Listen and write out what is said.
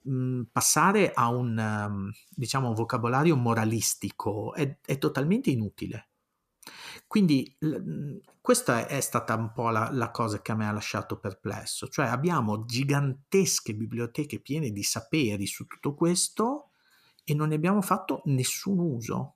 Passare a un, diciamo, un vocabolario moralistico è, è totalmente inutile. Quindi questa è stata un po' la, la cosa che a me ha lasciato perplesso. Cioè abbiamo gigantesche biblioteche piene di saperi su tutto questo e non ne abbiamo fatto nessun uso.